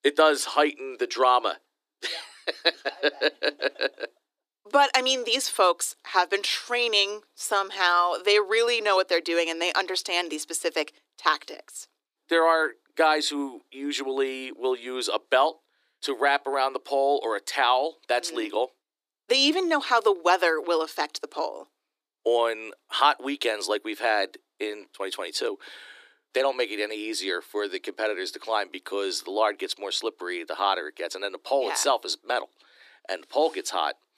it does heighten the drama. Yeah, I but I mean, these folks have been training somehow. They really know what they're doing, and they understand these specific tactics. There are guys who usually will use a belt to wrap around the pole or a towel. That's mm-hmm. legal. They even know how the weather will affect the pole on hot weekends like we've had in 2022. They don't make it any easier for the competitors to climb because the lard gets more slippery the hotter it gets. And then the pole yeah. itself is metal and the pole gets hot.